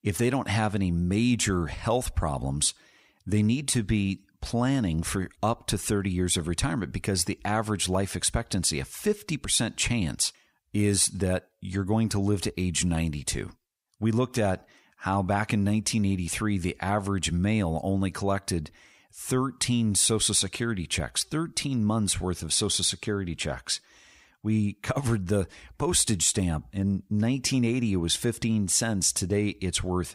if they don't have any major health problems, they need to be planning for up to 30 years of retirement because the average life expectancy, a 50% chance. Is that you're going to live to age 92. We looked at how back in 1983, the average male only collected 13 social security checks, 13 months worth of social security checks. We covered the postage stamp. In 1980, it was 15 cents. Today, it's worth